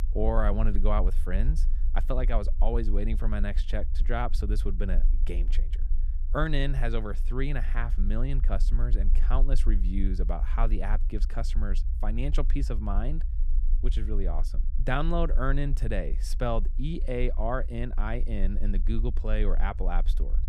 Or I wanted to go out with friends. I felt like I was always waiting for my next check to drop. So this would have been a game changer. EarnIn has over three and a half million customers and countless reviews about how the app gives customers financial peace of mind. Which is really awesome. Download EarnIn today, spelled E A R N I N in the Google Play or Apple App Store.